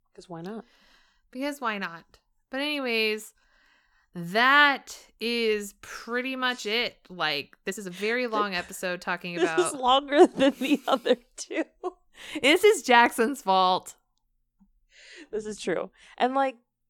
because why not because why not but anyways that is pretty much it like this is a very long episode talking this about is longer than the other two. This is Jackson's fault. This is true, and like